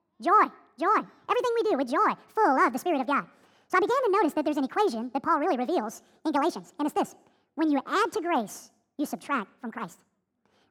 Joy, joy. Everything we do with joy, full love the spirit of God. So I began to notice that there's an equation that Paul really reveals in Galatians, and it is this: when you add to grace, you subtract from Christ.